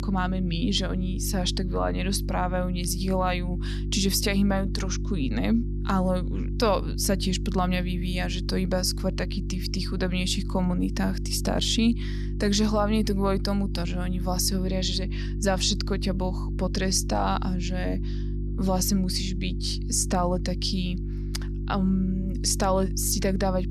máme my, že oni sa až tak veľa nerozprávajú, nezdielajú, čiže vzťahy majú trošku iné. Ale to sa tiež podľa mňa vyvíja, že to iba skôr taký tý, v tých chudobnejších komunitách, tí starší. Takže hlavne je to kvôli tomu, to, že oni vlastne hovoria, že za všetko ťa Boh potrestá a že vlastne musíš byť stále taký Um, stále si tak dávať